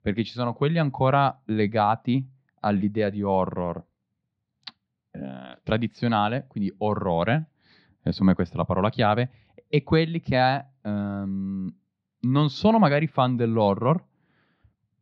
Perché ci sono quelli ancora legati all'idea di horror eh, tradizionale, quindi orrore, insomma me questa è la parola chiave, e quelli che ehm, non sono magari fan dell'horror,